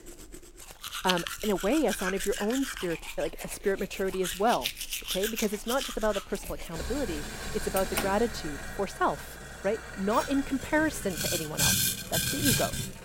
um, in a way, a sign of your own spirit, like a spirit maturity as well. Okay, because it's not just about the personal accountability; it's about the gratitude for self, right? Not in comparison to anyone else. That's the ego.